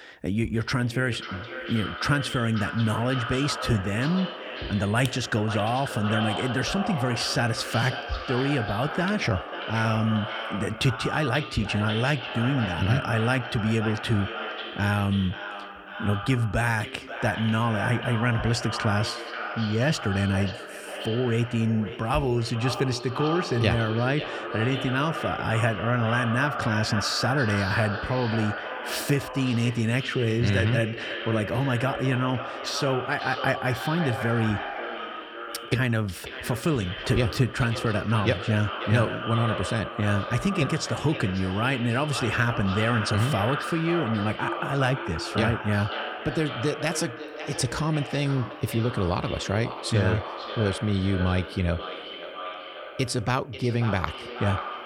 you, you're transferring you're transferring that knowledge base to them and the light just goes off and they're like there's something very satisfactory about that sure um that t- t- i like teaching i like doing that mm-hmm. I, I like to be able to um you know give back that knowledge i, I ran a ballistics class yesterday and I had 4 18 Bravos who just finished the course in yeah. there, right I an 18 alpha I had earned a land nav class on Saturday I had probably 15 18 x-rays mm-hmm. that, that were like oh my god you know so I, I, I find it very kind it, of fulfilling to, yeah. to transfer that knowledge yep. yeah you know 100 yeah I think it and, gets the hook in you right and it obviously happened there in symphaic mm-hmm. for you and you're like I, I like this right yeah. yeah but there that's a it's a common thing if you look at a lot of us, right? So, yeah. whether it's me, you, Mike. You know, it's about giving back. Yeah,